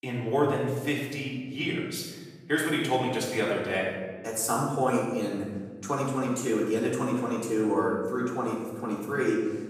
in more than 50 years. Here's what he told me just the other day. At some point in 2022, at the end of 2022 or through